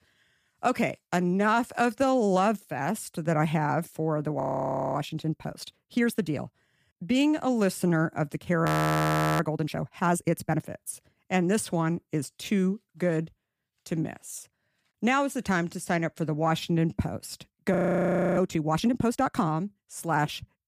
okay enough of the love fest that i have for the washington post here's the deal being a listener of the kara golden show has its benefits and this one is too good to miss now is the time to sign up for the washington post go to washingtonpost.com slash